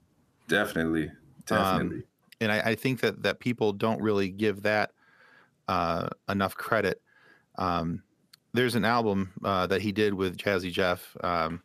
Definitely definitely um, and I, I think that, that people don't really give that uh enough credit. Um there's an album uh that he did with Jazzy Jeff. Um